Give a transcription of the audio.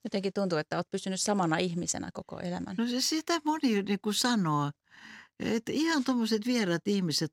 Jotenkin tuntuu, että olet pysynyt samana ihmisenä koko elämän. No se sitä moni niinku sanoo, että ihan tuommoiset vierat